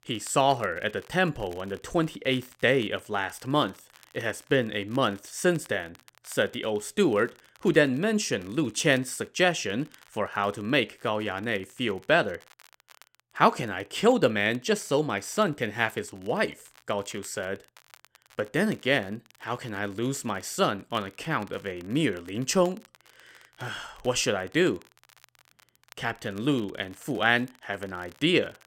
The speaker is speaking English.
He saw her at the temple on the 28th day of last month. It has been a month since then," said the old steward, who then mentioned Lu Chen's suggestion for how to make Gao Yane feel better. "How can I kill the man just so my son can have his wife?" Gao Qiu said. "But then again, how can I lose my son on account of a mere Lin Chong? what should I do?" Captain Lu and Fu An have an idea,"